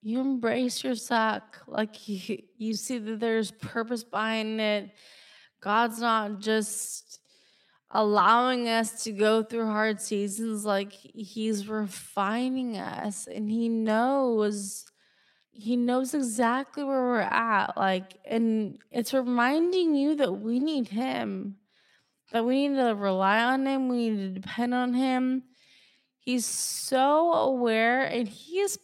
you embrace your suck like you, you see that there's purpose behind it god's not just allowing us to go through hard seasons like he's refining us and he knows he knows exactly where we're at like and it's reminding you that we need him that we need to rely on him we need to depend on him he's so aware and he is